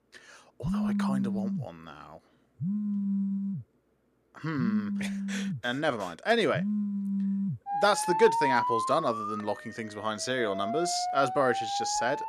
Although I kind of want one now. Hmm. and never mind. Anyway. That's the good thing Apple's done, other than locking things behind serial numbers. As Boris has just said,